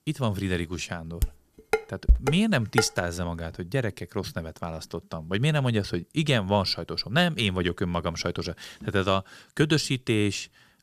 itt van Friderikus Sándor. Tehát miért nem tisztázza magát, hogy gyerekek rossz nevet választottam? Vagy miért nem mondja azt, hogy igen, van sajtósom? Nem, én vagyok önmagam sajtósa. Tehát ez a ködösítés,